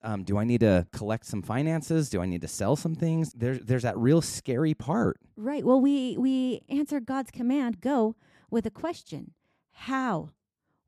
um, do I need to collect some finances? Do I need to sell some things? There's there's that real scary part. Right. Well, we we answer God's command, go with a question how